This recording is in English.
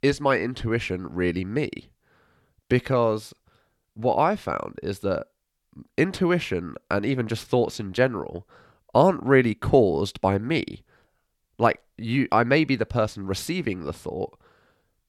is my intuition really me because what i found is that intuition and even just thoughts in general aren't really caused by me like you i may be the person receiving the thought